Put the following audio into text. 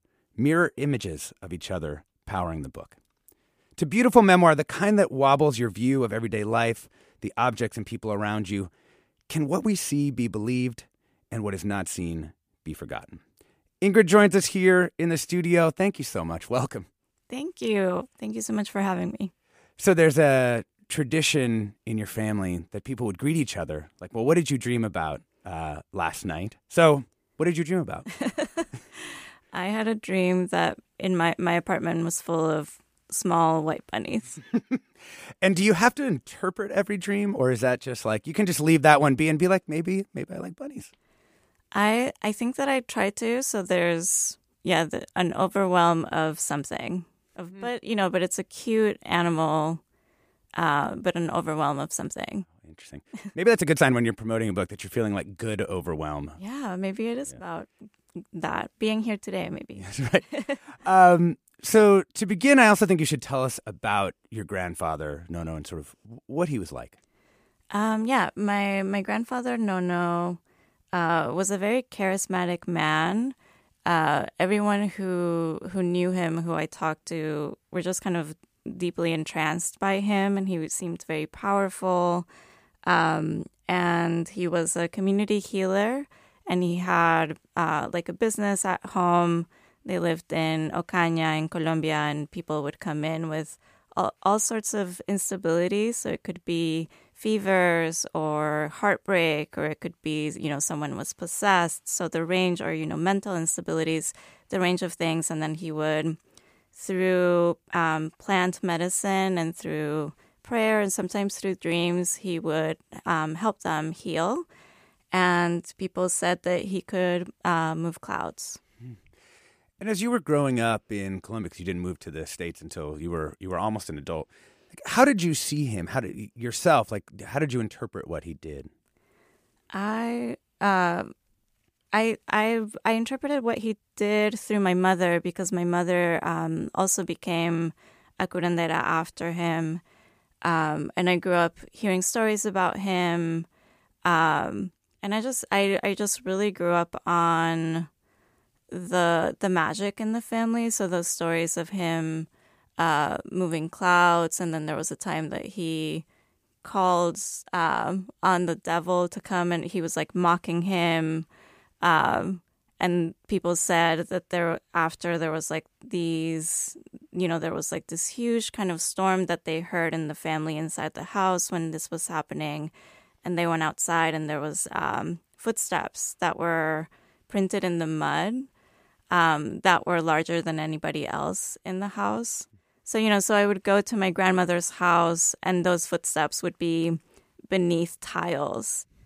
mirror images of each other powering the book. To beautiful memoir, the kind that wobbles your view of everyday life, the objects and people around you, can what we see be believed and what is not seen be forgotten? Ingrid joins us here in the studio. Thank you so much. Welcome. Thank you. Thank you so much for having me. So there's a tradition in your family that people would greet each other, like, Well, what did you dream about? Uh, last night so what did you dream about i had a dream that in my my apartment was full of small white bunnies and do you have to interpret every dream or is that just like you can just leave that one be and be like maybe maybe i like bunnies i i think that i try to so there's yeah the, an overwhelm of something mm-hmm. of but you know but it's a cute animal uh but an overwhelm of something Interesting. Maybe that's a good sign when you're promoting a book that you're feeling like good overwhelm. Yeah, maybe it is yeah. about that. Being here today, maybe. That's yes, right. um, so, to begin, I also think you should tell us about your grandfather, Nono, and sort of what he was like. Um, yeah, my my grandfather, Nono, uh, was a very charismatic man. Uh, everyone who who knew him, who I talked to, were just kind of Deeply entranced by him, and he seemed very powerful. Um, and he was a community healer, and he had uh, like a business at home. They lived in Ocaña, in Colombia, and people would come in with all, all sorts of instabilities. So it could be fevers or heartbreak, or it could be, you know, someone was possessed. So the range or, you know, mental instabilities, the range of things. And then he would. Through um, plant medicine and through prayer and sometimes through dreams, he would um, help them heal. And people said that he could uh, move clouds. And as you were growing up in Columbus, you didn't move to the states until you were you were almost an adult. How did you see him? How did yourself? Like how did you interpret what he did? I, uh, I, I, I interpreted what he. Did through my mother because my mother um, also became a curandera after him, um, and I grew up hearing stories about him. Um, and I just, I, I just really grew up on the the magic in the family. So those stories of him uh, moving clouds, and then there was a time that he called uh, on the devil to come, and he was like mocking him. Um, and people said that there after there was like these, you know, there was like this huge kind of storm that they heard in the family inside the house when this was happening, and they went outside and there was um, footsteps that were printed in the mud, um, that were larger than anybody else in the house. So you know, so I would go to my grandmother's house and those footsteps would be beneath tiles.